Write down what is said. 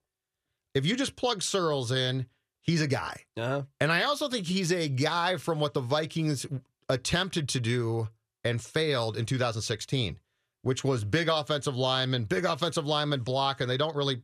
If you just plug Searles in, he's a guy. Uh-huh. And I also think he's a guy from what the Vikings attempted to do and failed in 2016, which was big offensive linemen, big offensive linemen block, and they don't really